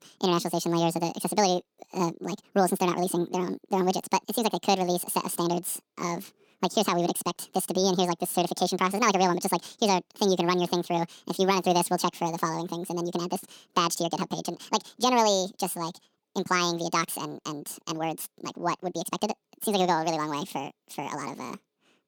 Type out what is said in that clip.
internationalization layers or the accessibility uh, like rules since they're not releasing their own their own widgets but it seems like they could release a set of standards of like here's how we would expect this to be and here's like this certification process not like a real one but just like here's a thing you can run your thing through if you run it through this we'll check for the following things and then you can add this badge to your github page and like generally just like implying via docs and and and words like what would be expected it seems like it would go a really long way for for a lot of uh